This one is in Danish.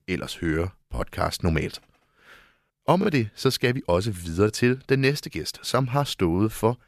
ellers hører podcast normalt. Og med det, så skal vi også videre til den næste gæst, som har stået for